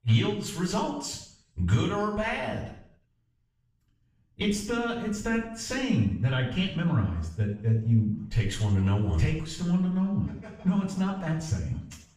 yields results, good or bad. It's the it's that saying that I can't memorize that that you takes one to know one. Takes to one to know one. No, it's not that saying.